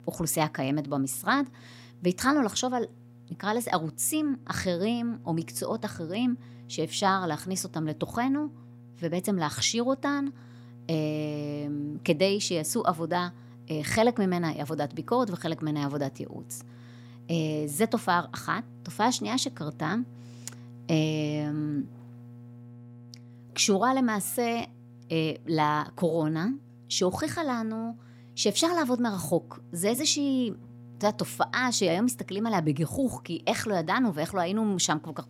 הקיימת במשרד, והתחלנו לחשוב על, נקרא לזה, ערוצים אחרים או מקצועות אחרים שאפשר להכניס אותם לתוכנו ובעצם להכשיר אותם כדי שיעשו עבודה, חלק ממנה היא עבודת ביקורת וחלק ממנה היא עבודת ייעוץ. זה תופעה אחת. תופעה שנייה שקרתה קשורה למעשה לקורונה שהוכיחה לנו שאפשר לעבוד מרחוק. זה איזושהי... זו התופעה שהיום מסתכלים עליה בגיחוך, כי איך לא ידענו ואיך לא היינו שם כל כך,